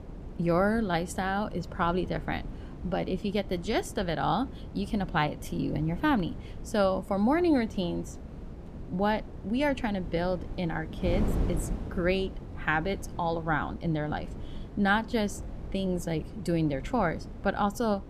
your lifestyle is probably different but if you get the gist of it all you can apply it to you and your family. So for morning routines, what we are trying to build in our kids is great habits all around in their life. Not just things like doing their chores, but also